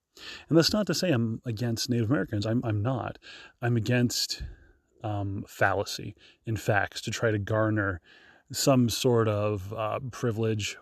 And that's not to say I'm against Native Americans. I'm I'm not. I'm against um, fallacy in facts to try to garner some sort of uh, privilege